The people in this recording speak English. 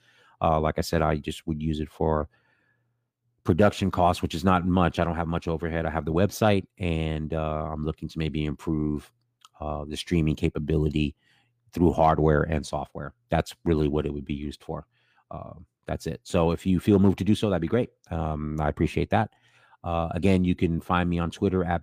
like I said, I just would use it for production costs, which is not much. I don't have much overhead. I have the website, and uh, I'm looking to maybe improve uh, the streaming capability through hardware and software. That's really what it would be used for. Uh, that's it. So if you feel moved to do so, that'd be great. Um, I appreciate that. Uh, again, you can find me on Twitter at